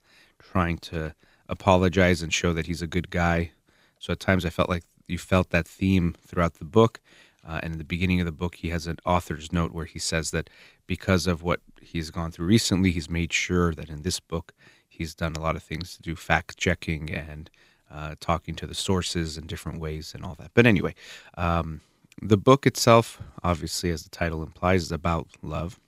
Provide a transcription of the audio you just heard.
trying to apologize and show that he's a good guy. So at times I felt like you felt that theme throughout the book. Uh, and in the beginning of the book, he has an author's note where he says that. Because of what he's gone through recently, he's made sure that in this book, he's done a lot of things to do fact checking and uh, talking to the sources in different ways and all that. But anyway, um, the book itself, obviously, as the title implies, is about love,